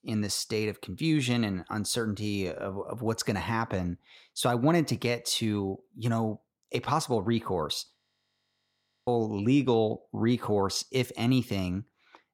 in this state of confusion and uncertainty of, of what's gonna happen. So I wanted to get to, you know, a possible recourse. possible legal recourse, if anything?